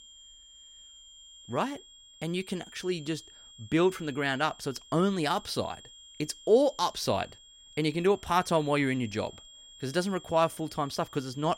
Right? And you can actually just build from the ground up. So it's only upside. It's all upside, and you can do it part time while you're in your job because it doesn't require full time stuff because it's not